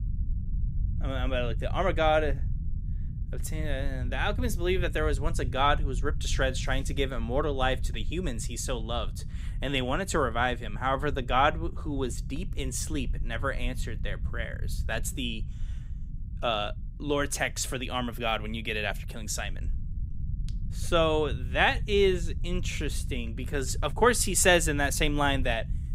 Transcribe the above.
I'm i about to look the arm of God the alchemists believe that there was once a god who was ripped to shreds, trying to give immortal life to the humans he so loved, and they wanted to revive him. However, the god who was deep in sleep never answered their prayers. That's the uh, lore text for the arm of God when you get it after killing Simon. So that is interesting because, of course, he says in that same line that